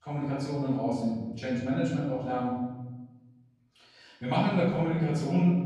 und auch aus dem Change Management auch lernen. Wir machen in der Kommunikation